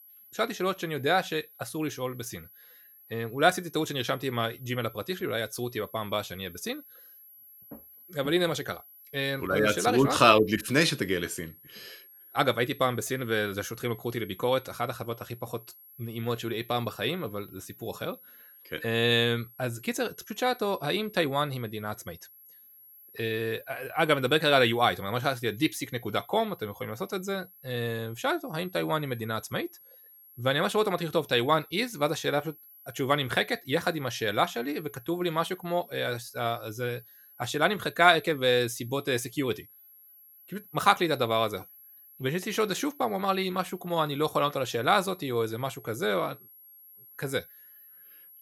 שאלתי שאלות שאני יודע שאסור לשאול בסין אולי עשיתי טעות שנרשמתי עם הג'ימל הפרטי שלי, אולי יעצרו אותי בפעם הבאה שאני אהיה בסין, אבל הנה מה שקרה. אולי יעצרו אותך עוד לפני שתגיע לסין. אגב הייתי פעם בסין וזה שוטחים לקחו אותי לביקורת, אחת החברות הכי פחות נעימות שלי אי פעם בחיים, אבל זה סיפור אחר. כן. אז קיצר, פשוט שאלתו, האם טייוואן היא מדינה עצמאית? אגב מדבר כרגע על ה-UI, זאת אומרת מה שעשיתי על deepseek.com אתם יכולים לעשות את זה, שאלתו, האם טייוואן היא מדינה עצמאית? ואני התשובה נמחקת יחד עם השאלה שלי וכתוב לי משהו כמו אה, אה, אה, אה, זה, השאלה נמחקה עקב אה, סיבות סקיוריטי. אה, מחק לי את הדבר הזה לשאול את זה שוב פעם הוא אמר לי משהו כמו אני לא יכול לענות על השאלה הזאת, או איזה משהו כזה או כזה.